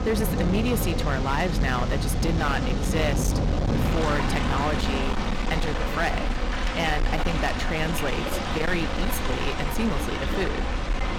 There's this immediacy to our lives now that just did not exist before technology entered the fray. And I think that translates very easily and seamlessly to food.